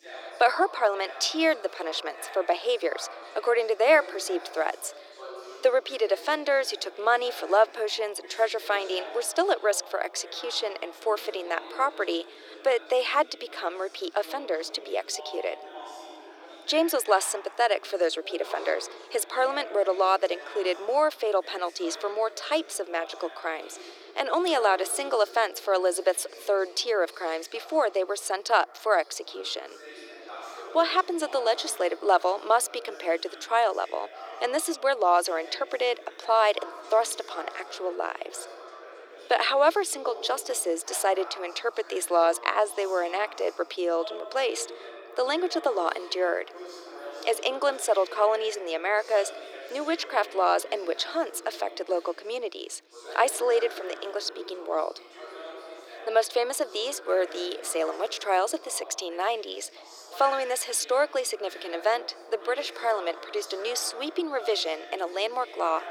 but her parliament tiered the punishments for behaviours according to their perceived threats the repeated offenders who took money for love potions and treasure finding were still at risk for execution and forfeiting that property but they had to become repeat offenders to be executed James was less sympathetic for those repeat offenders. His parliament wrote a law that included more fatal penalties for more types of magical crimes and only allowed a single offense for Elizabeth's third tier of crimes before they were sent up for execution. What happens at the legislative level must be compared to the trial level, and this is where laws are interpreted, applied, and thrust upon actual lives. But however single justices decided to interpret these laws as they were enacted, repealed, and replaced, the language of the law endured. As England settled colonies in the Americas, new witchcraft laws and witch hunts affected local communities, isolated from the English-speaking world. The most famous of these were the Salem witch trials of the 1690s. Following this historically significant event, the British Parliament produced a new sweeping revision in a landmark law